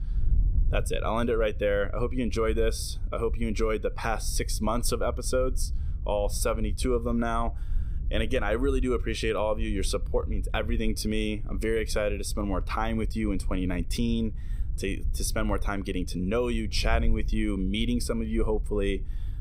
that's it i'll end it right there i hope you enjoyed this i hope you enjoyed the past six months of episodes all 72 of them now and again i really do appreciate all of you your support means everything to me i'm very excited to spend more time with you in 2019 to, to spend more time getting to know you chatting with you meeting some of you hopefully